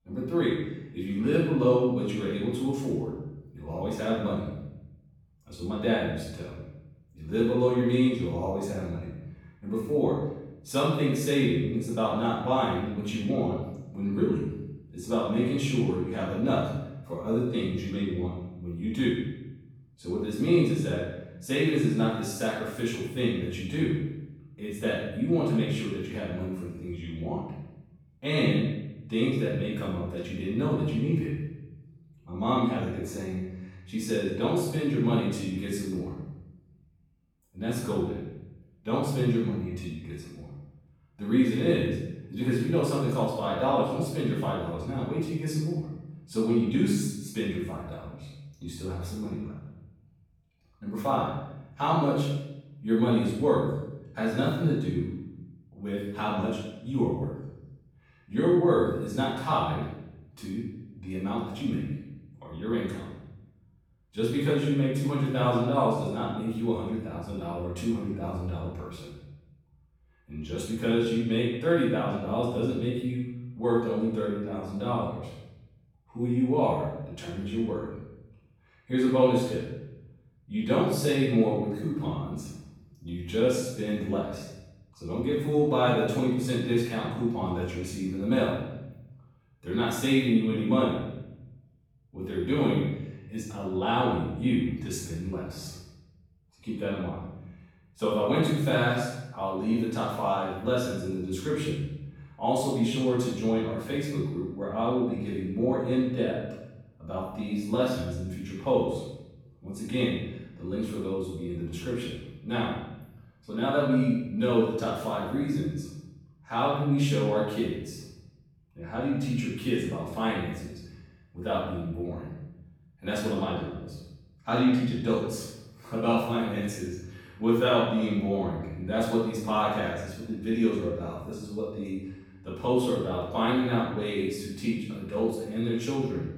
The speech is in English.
number 3 if you live below what you're able to afford you'll always have money that's what my daddy used to tell me you live below your means you'll always have money number 4 some think saving is about not buying what you want when really it's about making sure you have enough for other things you may want when you do so, what this means is that savings is not this sacrificial thing that you do. It's that you want to make sure that you have money for the things you want and things that may come up that you didn't know that you needed. My mom had a good saying. She says, Don't spend your money until you get some more. And that's golden. Don't spend your money until you get some more. The reason is, is because if you know something costs $5, don't spend your $5 now. Wait till you get some more. So, when you do spend your $5, you still have some money left. Number five, how much your money is worth has nothing to do with how much you are worth. Your worth is not tied to the amount that you make or your income. Just because you make $200,000 does not make you a $100,000 or $200,000 person. And just because you make $30,000 doesn't make you worth only $30,000. Who you are determines your worth. Here's a bonus tip. You don't save more with coupons, you just spend less. So don't get fooled by the 20% discount coupon that you receive in the mail. They're not saving you any money. What they're doing is allowing you to spend less. So keep that in mind. So if I went too fast, I'll leave the top 5 lessons in the description. Also be sure to join our Facebook group where I will be giving more in-depth about these lessons in future posts. Once again, the links for those will be in the description. Now, so now that we know the top 5 reasons, how do we show our kids? Now, how do you teach your kids about finances without being boring? And that's one of my dilemmas. How do you teach adults about finances without being boring? And that's what these podcasts, it's what the videos are about. This is what the the posts are about, finding out ways to teach adults and their children